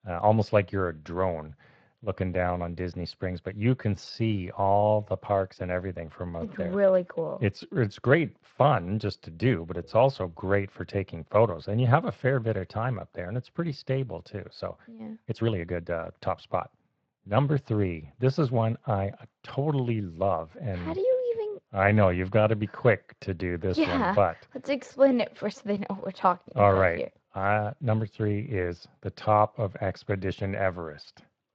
almost like you're a drone looking down on Disney Springs. But you can see all the parks and everything from up it's there. It's really cool. It's it's great fun just to do, but it's also great for taking photos. And you have a fair bit of time up there, and it's pretty stable too. So yeah. it's really a good uh, top spot. Number three, this is one I totally love. And how do you even I know you've got to be quick to do this one, but let's explain it first so they know what we're talking about here. Uh number three is the top of Expedition Everest.